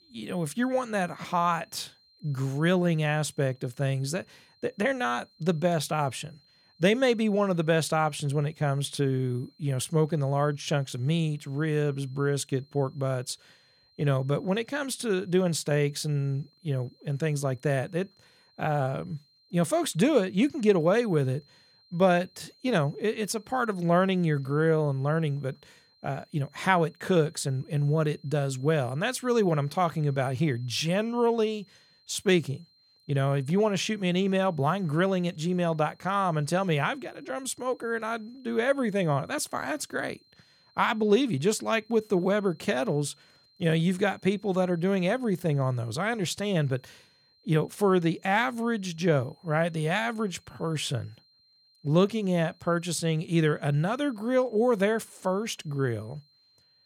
you know if you're wanting that hot grilling aspect of things that, that they're not the best option they may be one of the best options when it comes to, you know, smoking the large chunks of meat, ribs, brisket, pork butts, you know, but when it comes to doing steaks and, you know, and things like that, it, um, you know, folks do it, you can get away with it, but, you know, it, it's a part of learning your grill and learning, but, uh, you know, how it cooks and, and what it does well. And that's really what I'm talking about here, generally speaking. You know, if you want to shoot me an email, grilling at gmail.com, and tell me I've got a drum smoker and I do everything on it, that's fine. That's great. I believe you. Just like with the Weber kettles, you know, you've got people that are doing everything on those. I understand. But, you know, for the average Joe, right, the average person looking at purchasing either another grill or their first grill,